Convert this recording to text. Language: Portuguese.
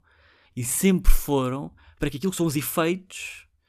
e sempre foram para que aquilo que são os efeitos